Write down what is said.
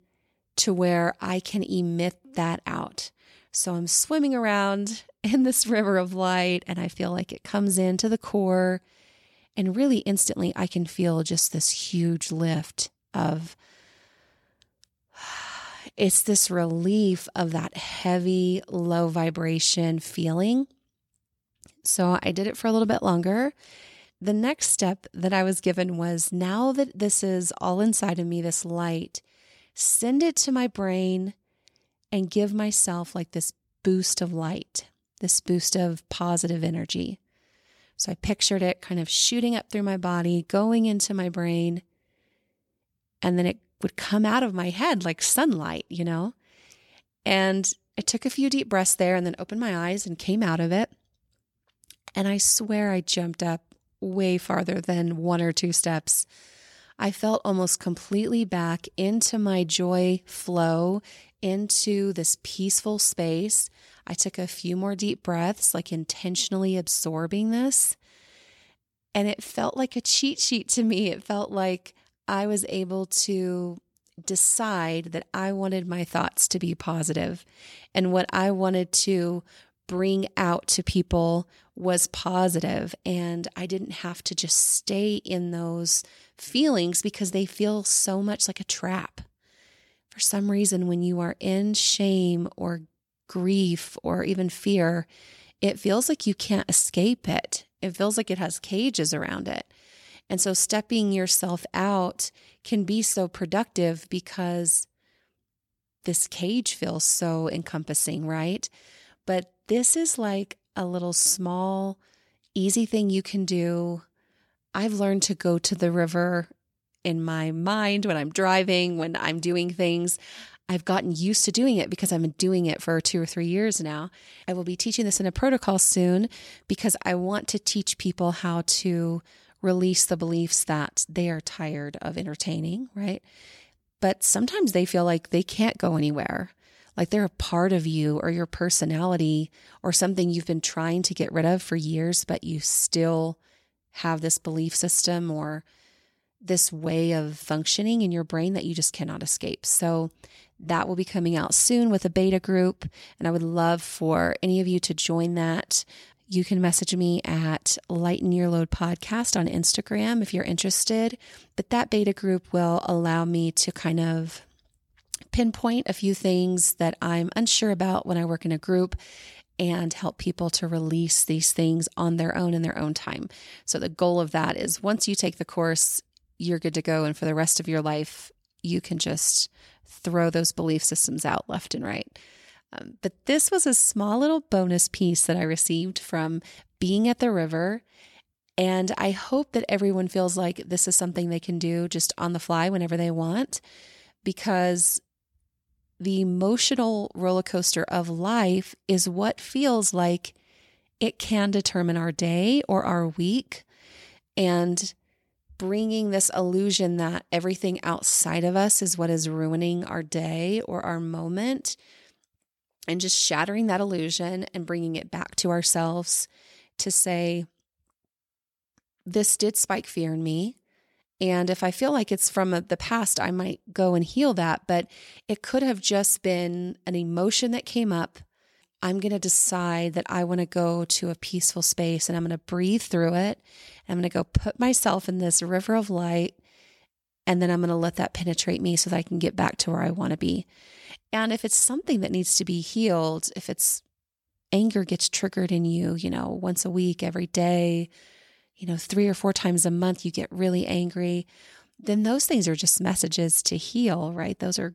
to where I can emit that out. So I'm swimming around in this river of light, and I feel like it comes into the core, and really instantly I can feel just this huge lift of. It's this relief of that heavy, low vibration feeling. So I did it for a little bit longer. The next step that I was given was now that this is all inside of me, this light, send it to my brain and give myself like this boost of light, this boost of positive energy. So I pictured it kind of shooting up through my body, going into my brain, and then it. Would come out of my head like sunlight, you know? And I took a few deep breaths there and then opened my eyes and came out of it. And I swear I jumped up way farther than one or two steps. I felt almost completely back into my joy flow, into this peaceful space. I took a few more deep breaths, like intentionally absorbing this. And it felt like a cheat sheet to me. It felt like, I was able to decide that I wanted my thoughts to be positive, and what I wanted to bring out to people was positive. And I didn't have to just stay in those feelings because they feel so much like a trap. For some reason, when you are in shame or grief or even fear, it feels like you can't escape it, it feels like it has cages around it. And so, stepping yourself out can be so productive because this cage feels so encompassing, right? But this is like a little small, easy thing you can do. I've learned to go to the river in my mind when I'm driving, when I'm doing things. I've gotten used to doing it because I've been doing it for two or three years now. I will be teaching this in a protocol soon because I want to teach people how to. Release the beliefs that they are tired of entertaining, right? But sometimes they feel like they can't go anywhere, like they're a part of you or your personality or something you've been trying to get rid of for years, but you still have this belief system or this way of functioning in your brain that you just cannot escape. So that will be coming out soon with a beta group. And I would love for any of you to join that. You can message me at Lighten Your Load Podcast on Instagram if you're interested. But that beta group will allow me to kind of pinpoint a few things that I'm unsure about when I work in a group and help people to release these things on their own in their own time. So, the goal of that is once you take the course, you're good to go. And for the rest of your life, you can just throw those belief systems out left and right. Um, but this was a small little bonus piece that I received from being at the river. And I hope that everyone feels like this is something they can do just on the fly whenever they want, because the emotional roller coaster of life is what feels like it can determine our day or our week. And bringing this illusion that everything outside of us is what is ruining our day or our moment. And just shattering that illusion and bringing it back to ourselves to say, this did spike fear in me. And if I feel like it's from the past, I might go and heal that. But it could have just been an emotion that came up. I'm going to decide that I want to go to a peaceful space and I'm going to breathe through it. I'm going to go put myself in this river of light. And then I'm going to let that penetrate me so that I can get back to where I want to be. And if it's something that needs to be healed, if it's anger gets triggered in you, you know, once a week, every day, you know, three or four times a month, you get really angry, then those things are just messages to heal, right? Those are